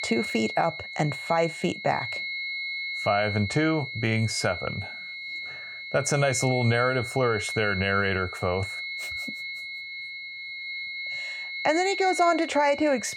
two feet up and five feet back. Five and two being seven. That's a nice little narrative flourish there, narrator Kvoth. and then he goes on to try to